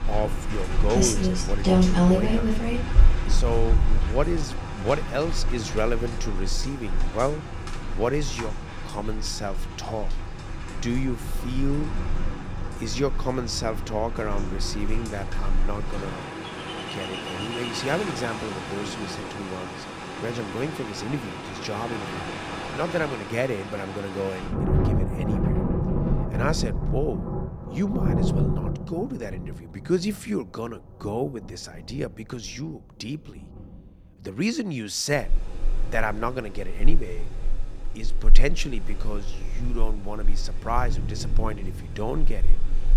of your goals and what it is you're going after. So what is what else is relevant to receiving? Well, what is your common self talk? Do you feel is your common self talk around receiving that I'm not gonna get it anyway? You see, I have an example of a person who said to me once, Reg, I'm going for this interview, this job interview. Not that I'm gonna get it, but I'm gonna go and you know give it anywhere. And I said, Whoa, you might as well not go to that interview. Because if you're gonna go with this idea, because you deeply, the reason you said that I'm not gonna get it anyway is potentially because you don't wanna be surprised or disappointed if you don't get it.